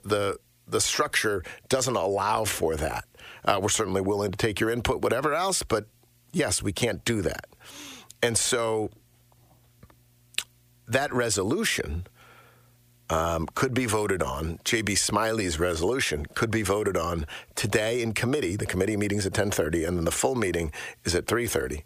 the, the structure doesn't allow for that. Uh, we're certainly willing to take your input, whatever else, but yes, we can't do that and so that resolution um, could be voted on j.b smiley's resolution could be voted on today in committee the committee meetings at 10.30 and then the full meeting is at 3.30. 30